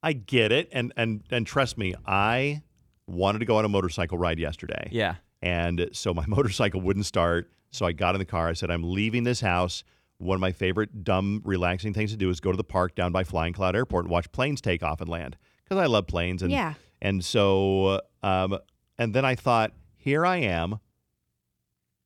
I get it. And and and trust me, I wanted to go on a motorcycle ride yesterday. Yeah. And so my motorcycle wouldn't start. So I got in the car. I said, I'm leaving this house. One of my favorite dumb, relaxing things to do is go to the park down by Flying Cloud Airport and watch planes take off and land. Cause I love planes. And yeah. and so um, and then I thought. Here I am